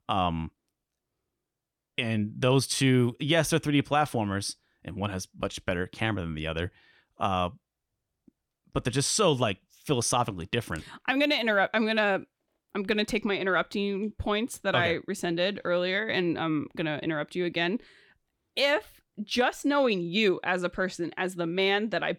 Um and those two, yes, they're 3D platformers, and one has much better camera than the other. Uh but they're just so like philosophically different. I'm gonna interrupt I'm gonna I'm gonna take my interrupting points that okay. I rescinded earlier and I'm gonna interrupt you again. If just knowing you as a person, as the man that I